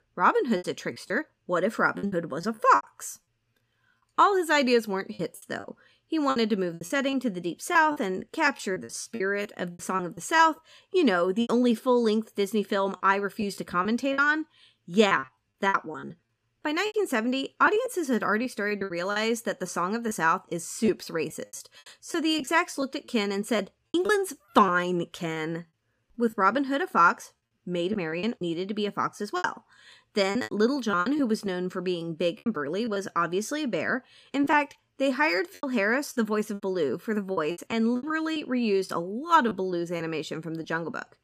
Robin Hood's a trickster. What if Robin Hood was a fox?" All his ideas weren't hits, though. He wanted to move the setting to the Deep South and capture the spirit of the Song of the South, you know, the only full length Disney film I refuse to commentate on. Yeah, that one. By 1970, audiences had already started to realize that the Song of the South is soup's racist. So the execs looked at Ken and said, England's fine, Ken. With Robin Hood a fox, Maid Marian needed to be a fox as well. Then Little John, who was known for being big and burly, was obviously a bear. In fact, they hired Phil Harris, the voice of Baloo, for the voice and liberally reused a lot of Baloo's animation from The Jungle Book.